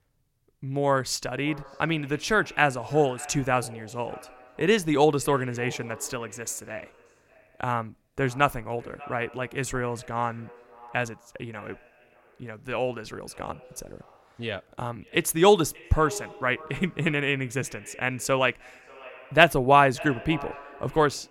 more studied, I mean the church as a whole is two thousand years old. It is the oldest organization that still exists today. Um, there's nothing older, right? Like Israel has is gone, as it's you know, it, you know the old Israel has is gone, etc. Yeah, um, it's the oldest person, right, in, in, in existence, and so like that's a wise group of people, of course